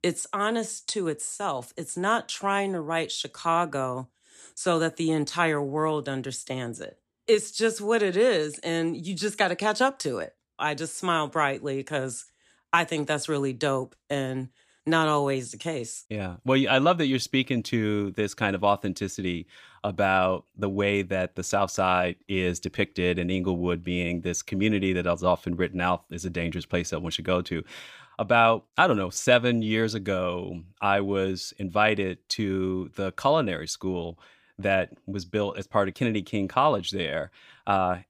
it's honest to itself. It's not trying to write Chicago so that the entire world understands it. It's just what it is. And you just got to catch up to it. I just smile brightly because. I think that's really dope and not always the case. Yeah. Well, I love that you're speaking to this kind of authenticity about the way that the South Side is depicted and Englewood being this community that is often written out as a dangerous place that one should go to. About, I don't know, seven years ago, I was invited to the culinary school that was built as part of kennedy king college there uh,